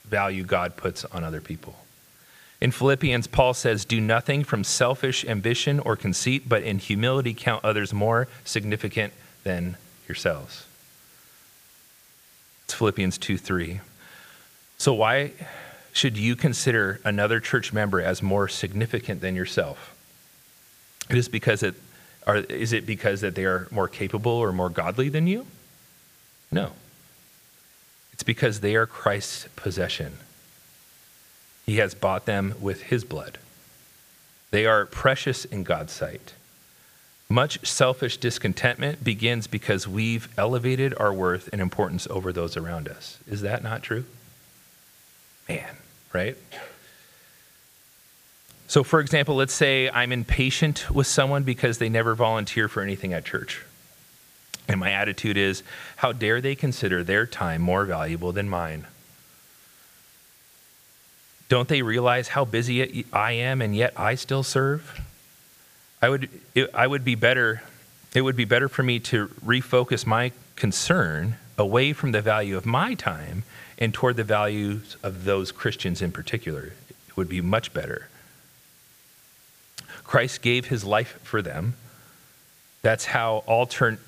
value God puts on other people. In Philippians, Paul says, "Do nothing from selfish ambition or conceit, but in humility count others more significant than yourselves." It's Philippians 2:3. So why should you consider another church member as more significant than yourself? It is, because it, or is it because that they are more capable or more godly than you? No. It's because they are Christ's possession. He has bought them with his blood. They are precious in God's sight. Much selfish discontentment begins because we've elevated our worth and importance over those around us. Is that not true? Man, right? So, for example, let's say I'm impatient with someone because they never volunteer for anything at church. And my attitude is how dare they consider their time more valuable than mine? Don't they realize how busy I am and yet I still serve? I would, it, I would be better, it would be better for me to refocus my concern away from the value of my time and toward the values of those Christians in particular. It would be much better. Christ gave his life for them. That's how turn,